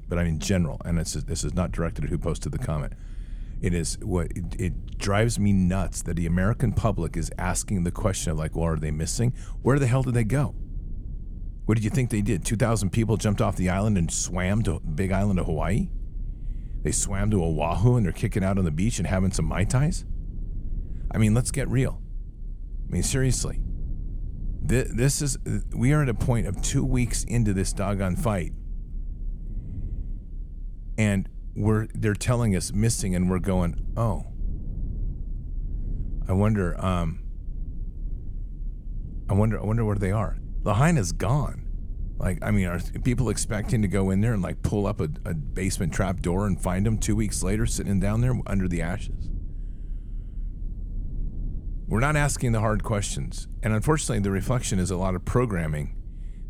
but I mean general, and it's, this is not directed at who posted the comment. It is what it, it drives me nuts that the American public is asking the question of like, well, are they missing? Where the hell did they go? What did you think they did? Two thousand people jumped off the island and swam to Big Island of Hawaii. They swam to Oahu and they're kicking out on the beach and having some mai tais. I mean, let's get real. I mean, seriously, this is—we are at a point of two weeks into this doggone fight, and we're—they're telling us missing, and we're going, oh. I wonder. Um, I wonder. I wonder where they are. The hine's gone. Like, I mean, are people expecting to go in there and like pull up a, a basement trap door and find them two weeks later sitting down there under the ashes? We're not asking the hard questions. And unfortunately, the reflection is a lot of programming